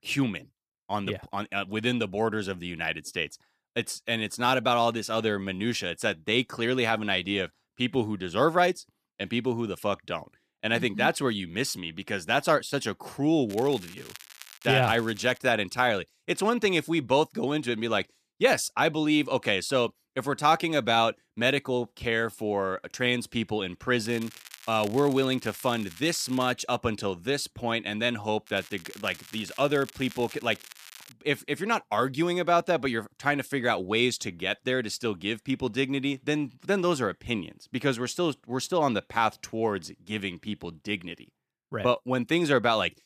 human on the yeah. on uh, within the borders of the United States it's and it's not about all this other minutia it's that they clearly have an idea of people who deserve rights and people who the fuck don't and I think that's where you miss me because that's our, such a cruel worldview that yeah. I reject that entirely. It's one thing if we both go into it and be like, "Yes, I believe." Okay, so if we're talking about medical care for trans people in prison, uh, we're willing to fund this much up until this point, and then hope that the like these other people like. If if you're not arguing about that, but you're trying to figure out ways to get there to still give people dignity, then then those are opinions because we're still we're still on the path towards giving people dignity. Right. But when things are about like